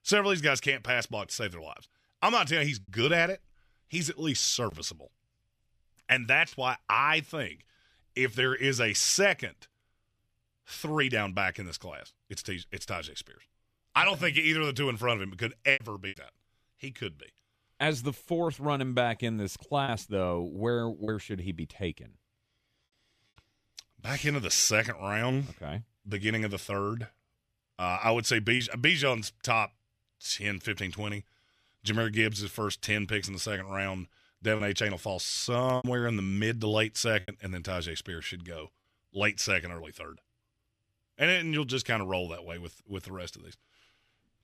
Several of these guys can't pass block to save their lives. I'm not telling you he's good at it. He's at least serviceable. And that's why I think if there is a second three down back in this class. it's tajay it's spears. i don't think either of the two in front of him could ever be that. he could be. as the fourth running back in this class, though, where where should he be taken? back into the second round? okay. beginning of the third. Uh, i would say bijon's B- top 10, 15, 20. Jameer gibbs' first 10 picks in the second round. devon Chain will fall somewhere in the mid to late second. and then tajay spears should go late second, early third. And you'll just kind of roll that way with, with the rest of these.